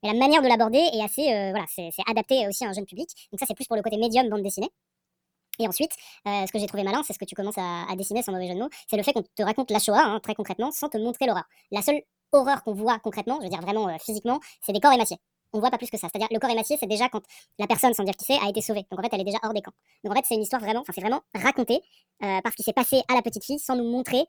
mais la manière de l'aborder est assez... Euh, voilà, c'est, c'est adapté aussi à un jeune public. Donc ça, c'est plus pour le côté médium bande dessinée. Et ensuite, euh, ce que j'ai trouvé malin, c'est ce que tu commences à, à dessiner, sans mauvais jeu de mots, c'est le fait qu'on te raconte la Shoah, hein, très concrètement, sans te montrer l'horreur. La seule... Horreur qu'on voit concrètement, je veux dire vraiment euh, physiquement, c'est des corps émaciés. On voit pas plus que ça. C'est-à-dire, le corps émacié, c'est déjà quand la personne, sans dire qui c'est, a été sauvée. Donc en fait, elle est déjà hors des camps. Donc en fait, c'est une histoire vraiment, enfin, c'est vraiment racontée euh, parce qu'il s'est passé à la petite fille sans nous montrer euh,